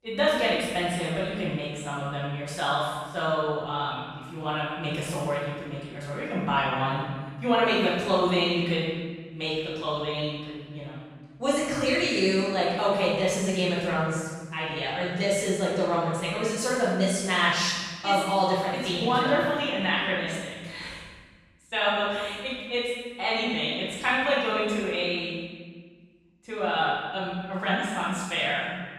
it does get expensive, but you can make some of them yourself. So um, if you wanna make a sword, you can make it your sword. You can buy one. If you wanna make the clothing, you could make the clothing, you could, you know. Was it clear to you like, okay, this is a Game of Thrones? idea or this is like the romans thing or was it sort of a mismatch of it's, all different it's themes, wonderfully really? anachronistic so it, it's anything it's kind of like going to a to a a, a renaissance fair